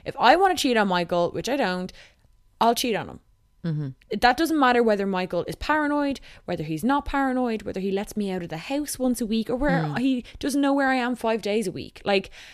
If I want to cheat on Michael, which I don't, I'll cheat on him. Mm-hmm. that doesn't matter whether michael is paranoid whether he's not paranoid whether he lets me out of the house once a week or where mm-hmm. he doesn't know where i am five days a week like